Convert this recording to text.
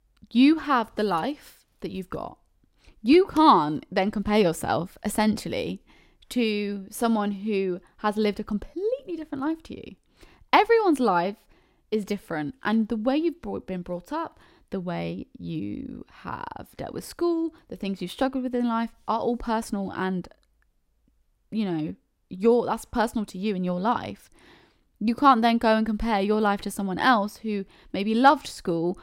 You have the life that you've got. You can't then compare yourself essentially to someone who has lived a completely different life to you. Everyone's life is different, and the way you've brought, been brought up, the way you have dealt with school, the things you've struggled with in life are all personal, and you know your that's personal to you in your life. You can't then go and compare your life to someone else who maybe loved school